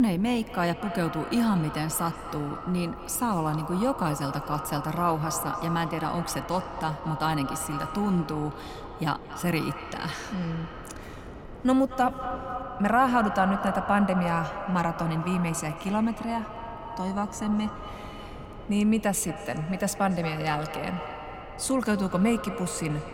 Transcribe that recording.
ei meikkaa ja pukeutuu ihan miten sattuu, niin saa olla niin kuin jokaiselta katselta rauhassa. Ja mä en tiedä onko se totta, mutta ainakin siltä tuntuu ja se riittää. Mm. No, mutta me raahaudutaan nyt näitä pandemia-maratonin viimeisiä kilometrejä toivaksemme. Niin mitä sitten, mitäs pandemian jälkeen? Sulkeutuuko meikkipussin